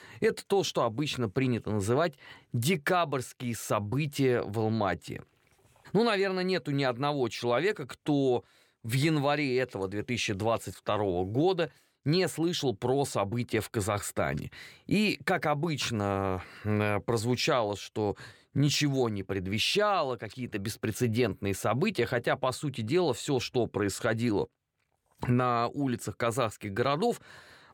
Это то, что обычно принято называть декабрьские события в Алмате. Ну, наверное, нету ни одного человека, кто в январе этого 2022 года не слышал про события в Казахстане. И, как обычно прозвучало, что ничего не предвещало какие-то беспрецедентные события, хотя, по сути дела, все, что происходило на улицах казахских городов,